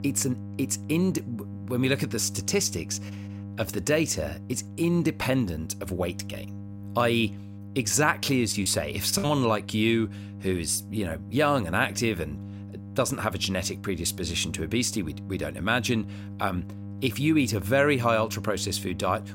it's an it's When we look at the statistics of the data, it's independent of weight gain. I.e., exactly as you say, if someone like you, who is you know young and active and doesn't have a genetic predisposition to obesity, we we don't imagine um, if you eat a very high ultra processed food diet,